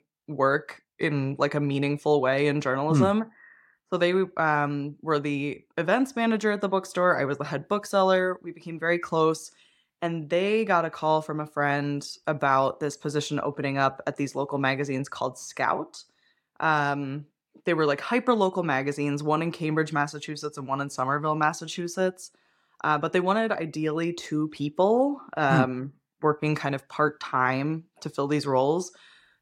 work in like a meaningful way in journalism hmm. so they um, were the events manager at the bookstore i was the head bookseller we became very close and they got a call from a friend about this position opening up at these local magazines called scout um, they were like hyper local magazines one in cambridge massachusetts and one in somerville massachusetts uh, but they wanted ideally two people um, hmm. working kind of part-time to fill these roles